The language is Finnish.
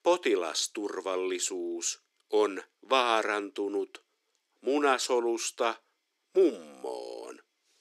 Potilasturvallisuus on vaarantunut munasolusta mummoon.